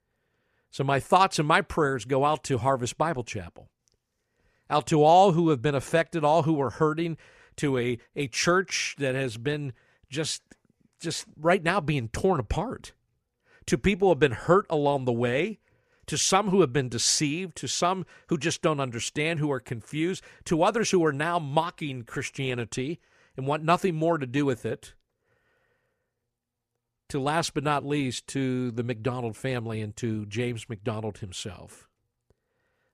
So my thoughts and my prayers go out to Harvest Bible Chapel. Out to all who have been affected, all who are hurting, to a, a church that has been just just right now being torn apart, to people who have been hurt along the way, to some who have been deceived, to some who just don't understand, who are confused, to others who are now mocking Christianity and want nothing more to do with it, to last but not least, to the McDonald family and to James McDonald himself.